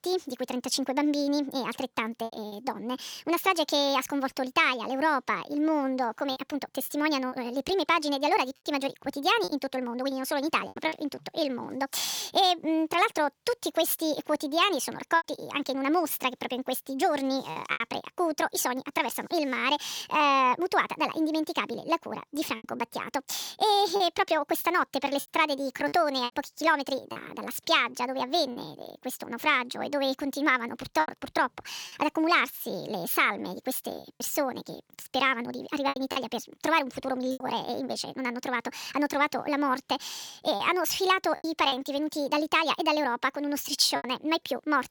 di cui 35 bambini e altrettante eh, donne, una strage che ha sconvolto l'Italia, l'Europa, il mondo, come appunto testimoniano eh, le prime pagine di allora di tutti i maggiori quotidiani in tutto il mondo, quindi non solo in Italia, ma proprio in tutto il mondo. E mh, tra l'altro tutti questi quotidiani sono raccolti anche in una mostra che proprio in questi giorni eh, apre a Cutro i sogni attraversano il mare, eh, mutuata dalla indimenticabile la cura di Franco Battiato. E eh, proprio questa notte, per le strade di Crotone, a pochi chilometri da, dalla spiaggia dove avvenne eh, questo naufragio e dove continuavano purtor- purtroppo ad accumularsi le salme, di queste persone che speravano di arrivare in Italia per trovare un futuro migliore e invece non hanno trovato hanno trovato la morte e hanno sfilato i parenti venuti dall'Italia e dall'Europa con uno striccione mai più